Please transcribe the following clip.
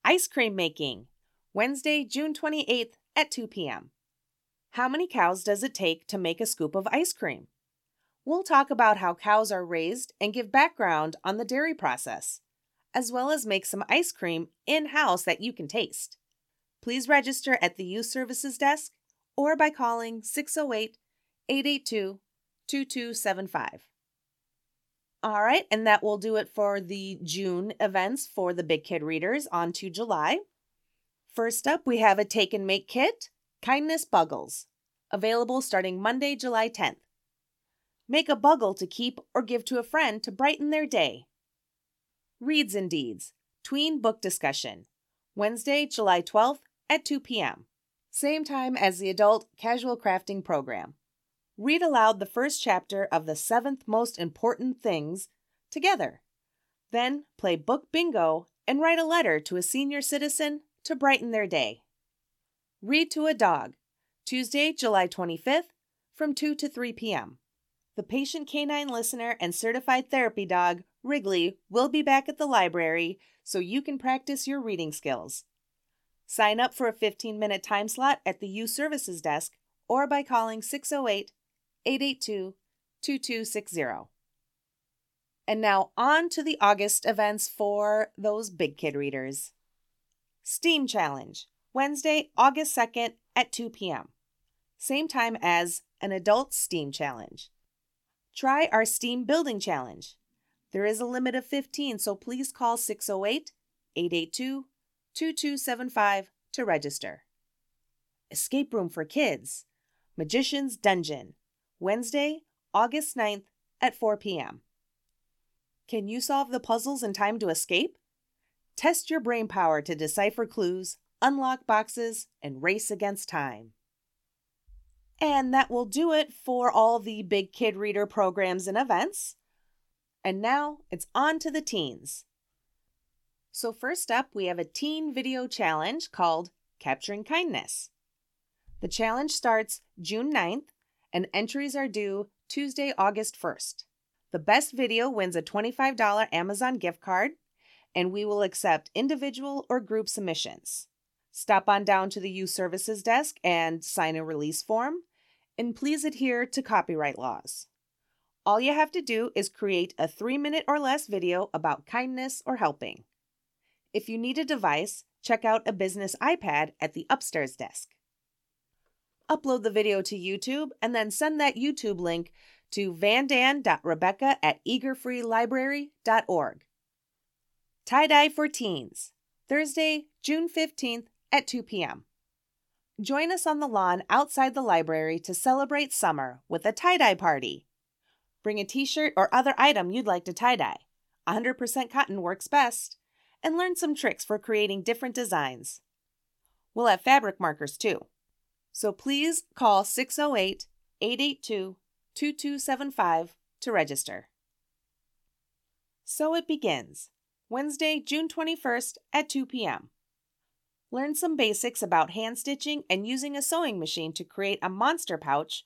Ice cream making, Wednesday, June 28th at 2 p.m. How many cows does it take to make a scoop of ice cream? We'll talk about how cows are raised and give background on the dairy process, as well as make some ice cream in house that you can taste. Please register at the Youth Services Desk. Or by calling 608-882-2275. Alright, and that will do it for the June events for the Big Kid Readers on to July. First up we have a take and make kit, Kindness Buggles, available starting Monday, July 10th. Make a buggle to keep or give to a friend to brighten their day. Reads and Deeds, Tween Book Discussion, Wednesday, July 12th at 2 p.m. Same time as the adult casual crafting program. Read aloud the first chapter of the seventh most important things together. Then play book bingo and write a letter to a senior citizen to brighten their day. Read to a dog, Tuesday, July 25th, from 2 to 3 p.m. The patient canine listener and certified therapy dog, Wrigley, will be back at the library so you can practice your reading skills. Sign up for a 15-minute time slot at the U Services desk or by calling 608-882-2260. And now on to the August events for those big kid readers: Steam Challenge Wednesday, August 2nd at 2 p.m. Same time as an adult Steam Challenge. Try our Steam Building Challenge. There is a limit of 15, so please call 608-882. 2275 to register. Escape Room for Kids, Magician's Dungeon, Wednesday, August 9th at 4 p.m. Can you solve the puzzles in time to escape? Test your brain power to decipher clues, unlock boxes, and race against time. And that will do it for all the big kid reader programs and events. And now it's on to the teens. So, first up, we have a teen video challenge called Capturing Kindness. The challenge starts June 9th and entries are due Tuesday, August 1st. The best video wins a $25 Amazon gift card and we will accept individual or group submissions. Stop on down to the Youth Services desk and sign a release form and please adhere to copyright laws. All you have to do is create a three minute or less video about kindness or helping. If you need a device, check out a business iPad at the Upstairs desk. Upload the video to YouTube and then send that YouTube link to vandan.rebecca at eagerfreelibrary.org. Tie-Dye for Teens. Thursday, June 15th at 2 p.m. Join us on the lawn outside the library to celebrate summer with a tie-dye party. Bring a t-shirt or other item you'd like to tie-dye. 100% cotton works best and learn some tricks for creating different designs we'll have fabric markers too so please call 608-882-2275 to register so it begins wednesday june 21st at 2 p.m. learn some basics about hand stitching and using a sewing machine to create a monster pouch